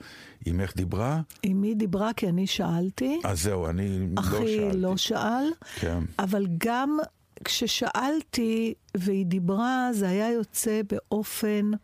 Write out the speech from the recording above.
אמך דיברה. אמי דיברה כי אני שאלתי. אז זהו, אני לא שאלתי. אחי לא שאל. כן. אבל גם כששאלתי והיא דיברה, זה היה יוצא באופן